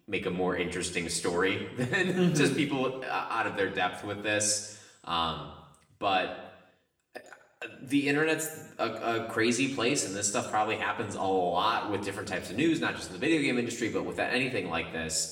make a more interesting story than mm-hmm. just people out of their depth with this. Um but the internet's a, a crazy place and this stuff probably happens a lot with different types of news not just in the video game industry but with anything like this